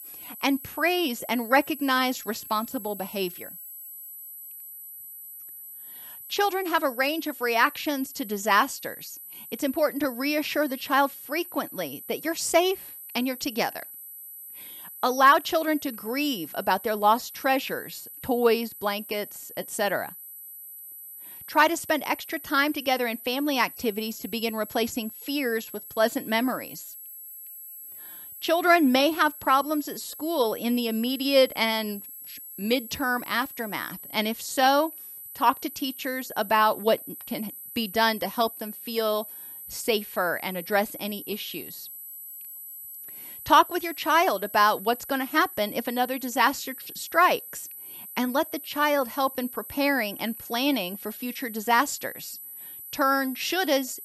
And praise and recognize responsible behavior. Children have a range of reactions to disasters. It's important to reassure the child frequently that you're safe and you're together. Allow children to grieve about their lost treasures, toys, blankets, etc. Try to spend extra time together in family activities to begin replacing fears with pleasant memories. Children may have problems at school in the immediate and midterm aftermath, and if so, talk to teachers about what can be done to help them feel safer and address any issues. Talk with your child about what's going to happen if another disaster t- strikes and let the child help in preparing and planning for future disasters. Turn shouldas